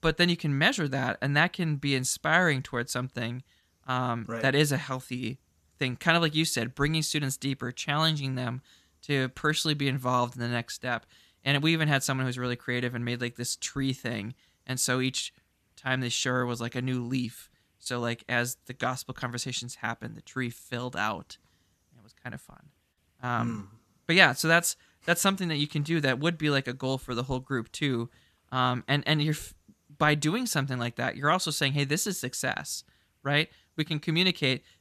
but then you can measure that and that can be inspiring towards something um, right. that is a healthy thing kind of like you said bringing students deeper challenging them to personally be involved in the next step and we even had someone who was really creative and made like this tree thing and so each time they sure was like a new leaf so like as the gospel conversations happened the tree filled out it was kind of fun um, mm. but yeah so that's that's something that you can do that would be like a goal for the whole group too um, and and you're by doing something like that you're also saying hey this is success right we can communicate